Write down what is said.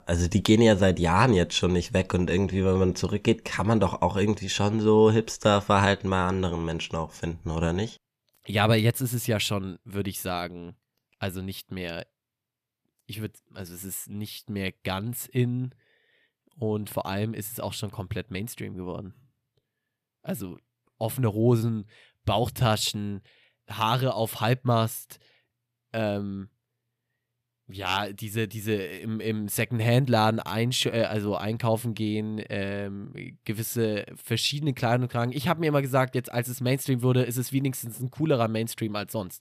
Also die gehen ja seit Jahren jetzt schon nicht weg. Und irgendwie, wenn man zurückgeht, kann man doch auch irgendwie schon so Hipster-Verhalten bei anderen Menschen auch finden, oder nicht? Ja, aber jetzt ist es ja schon, würde ich sagen, also nicht mehr. Ich würde, also es ist nicht mehr ganz in. Und vor allem ist es auch schon komplett Mainstream geworden also offene Hosen Bauchtaschen Haare auf Halbmast ähm, ja diese diese im im Laden einsch- äh, also einkaufen gehen ähm, gewisse verschiedene Kleidung ich habe mir immer gesagt jetzt als es Mainstream wurde ist es wenigstens ein coolerer Mainstream als